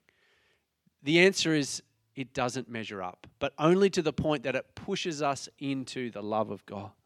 The answer is it doesn't measure up, but only to the point that it pushes us into the love of God.